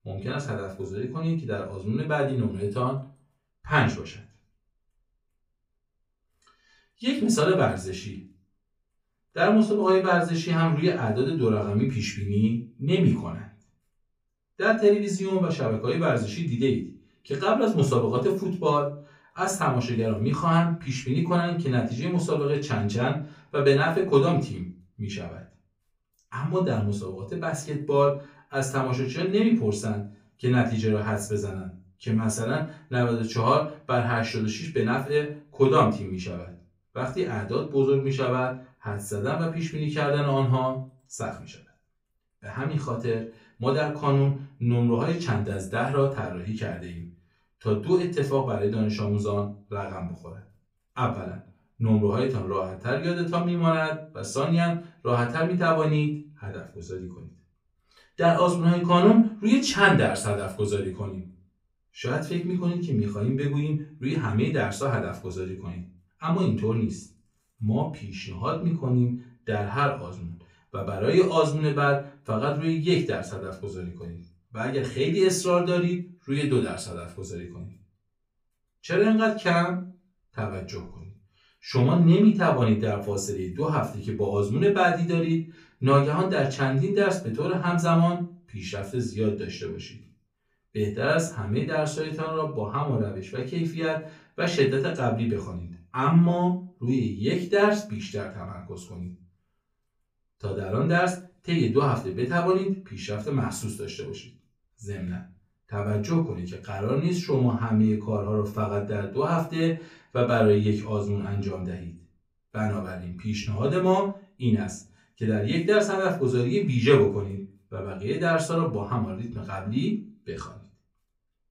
ممکن است هدف گذاری کنید که در آزمون بعدی نمره تان پنج باشد. یک مثال ورزشی در مسابقه های ورزشی هم روی اعداد دو رقمی پیش بینی نمی کنند. در تلویزیون و شبکه های ورزشی دیده اید که قبل از مسابقات فوتبال از تماشاگران می خواهند پیش کنند که نتیجه مسابقه چند چند و به نفع کدام تیم می شود. اما در مسابقات بسکتبال از تماشاچیان نمیپرسند که نتیجه را حدس بزنند که مثلا 94 بر 86 به نفع کدام تیم می شود وقتی اعداد بزرگ می شود حد زدن و پیش بینی کردن آنها سخت می شود به همین خاطر ما در کانون نمره های چند از ده را طراحی کرده ایم تا دو اتفاق برای دانش آموزان رقم بخورد اولا نمره هایتان راحت تر یادتان می ماند و سانیان راحت تر می توانید هدف گذاری کنید. در آزمون های کانون روی چند درس هدف گذاری کنید؟ شاید فکر می کنید که می خواهیم بگوییم روی همه درس ها هدف گذاری کنید. اما اینطور نیست. ما پیشنهاد می کنیم در هر آزمون و برای آزمون بعد فقط روی یک درس هدف گذاری کنید و اگر خیلی اصرار دارید روی دو درس هدف گذاری کنید. چرا اینقدر کم؟ توجه کنید. شما نمی توانید در فاصله دو هفته که با آزمون بعدی دارید ناگهان در چندین درس به طور همزمان پیشرفت زیاد داشته باشید. بهتر است همه درسایتان را با همان روش و کیفیت و شدت قبلی بخوانید اما روی یک درس بیشتر تمرکز کنید. تا در آن درس طی دو هفته بتوانید پیشرفت محسوس داشته باشید. ضمننت. توجه کنید که قرار نیست شما همه کارها را فقط در دو هفته و برای یک آزمون انجام دهید. بنابراین پیشنهاد ما این است که در یک درس هدفگذاری ویژه بکنید و بقیه درسها را با همان ریتم قبلی بخوانید.